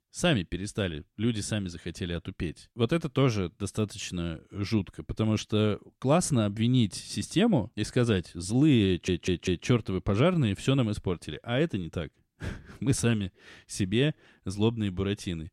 сами перестали, люди сами захотели отупеть. Вот это тоже достаточно жутко, потому что классно обвинить систему и сказать, злые чертовы пожарные все нам испортили, а это не так. Мы сами себе злобные буратины.